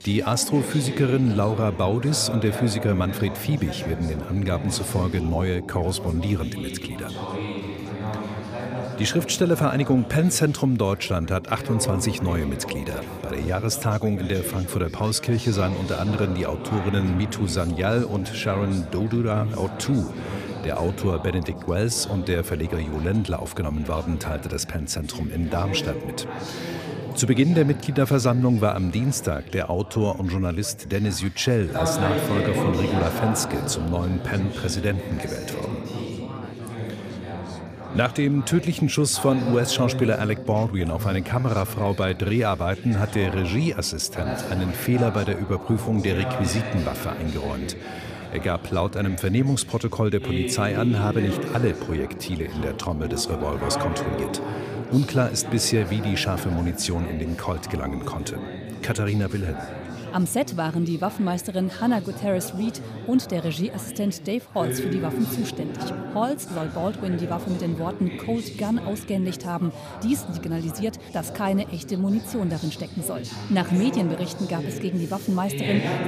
Die Astrophysikerin Laura Baudis und der Physiker Manfred Fiebig werden den Angaben zufolge neue korrespondierende Mitglieder. Die Schriftstellervereinigung zentrum Deutschland hat 28 neue Mitglieder. Bei der Jahrestagung in der Frankfurter Paulskirche seien unter anderem die Autorinnen Mitu Sanyal und Sharon Doduda-Otu. Der Autor Benedict Wells und der Verleger Jo Lendler aufgenommen worden, teilte das Pennzentrum in Darmstadt mit. Zu Beginn der Mitgliederversammlung war am Dienstag der Autor und Journalist Dennis Yücel als Nachfolger von Regula Fenske zum neuen Penn-Präsidenten gewählt worden. Nach dem tödlichen Schuss von US-Schauspieler Alec Baldwin auf eine Kamerafrau bei Dreharbeiten hat der Regieassistent einen Fehler bei der Überprüfung der Requisitenwaffe eingeräumt. Er gab laut einem Vernehmungsprotokoll der Polizei an, habe nicht alle Projektile in der Trommel des Revolvers kontrolliert. Unklar ist bisher, wie die scharfe Munition in den Colt gelangen konnte. Katharina Wilhelm. Am Set waren die Waffenmeisterin Hannah Guterres-Reed und der Regieassistent Dave Halls für die Waffen zuständig. Halls soll Baldwin die Waffe mit den Worten Cold Gun ausgehändigt haben. Dies signalisiert, dass keine echte Munition darin stecken soll. Nach Medienberichten gab es gegen die Waffenmeisterin